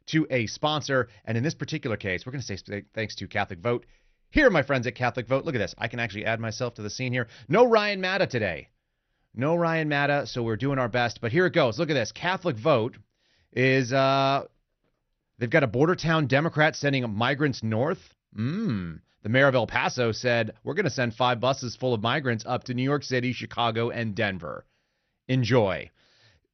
to a sponsor. And in this particular case, we're going to say thanks to Catholic Vote. Here are my friends at Catholic Vote. Look at this. I can actually add myself to the scene here. No Ryan Matta today. No Ryan Matta, so we're doing our best. But here it goes. Look at this Catholic Vote is, uh, they've got a border town Democrat sending migrants north. Mm. The mayor of El Paso said, we're going to send five buses full of migrants up to New York City, Chicago, and Denver. Enjoy.